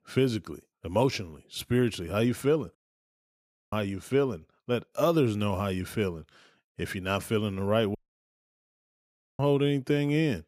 physically, emotionally, spiritually. How you feeling? how you feeling. Let others know how you feeling. If you're not feeling the right Don't hold anything in.